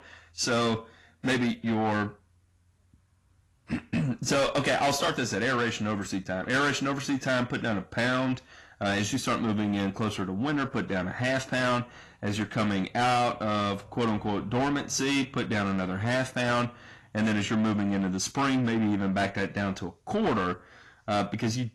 So maybe you're, so okay, I'll start this at aeration, overseed time. Aeration, overseed time, put down a pound. Uh, as you start moving in closer to winter, put down a half pound. As you're coming out of quote unquote dormancy, put down another half pound. And then as you're moving into the spring, maybe even back that down to a quarter uh, because you